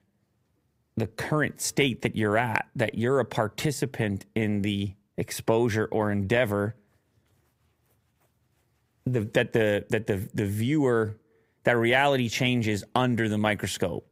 the current state that you're at, that you're a participant in the exposure or endeavor, the, that, the, that the, the viewer, that reality changes under the microscope,